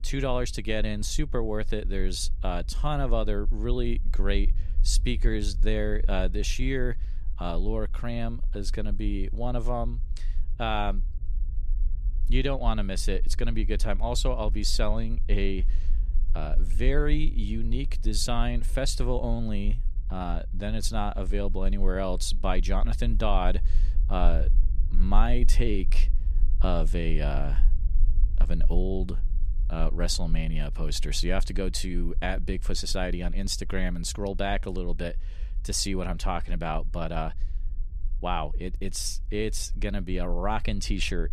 to get in, super worth it. There's a ton of other really great speakers there uh, this year. Uh, Laura Cram is going to be one of them. Um, you don't want to miss it, it's going to be a good time. Also, I'll be selling a, a very unique design, festival only, uh, then it's not available anywhere else by Jonathan Dodd. Uh, my take of a uh, of an old uh, WrestleMania poster. So you have to go to at Bigfoot Society on Instagram and scroll back a little bit to see what I'm talking about. But uh, wow it, it's it's gonna be a rocking t shirt,